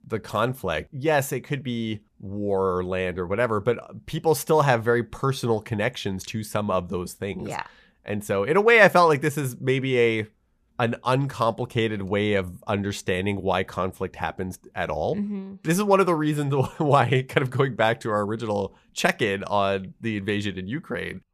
the conflict yes it could be war or land or whatever but people still have very personal connections to some of those things yeah and so in a way i felt like this is maybe a an uncomplicated way of understanding why conflict happens at all mm-hmm. this is one of the reasons why kind of going back to our original check-in on the invasion in ukraine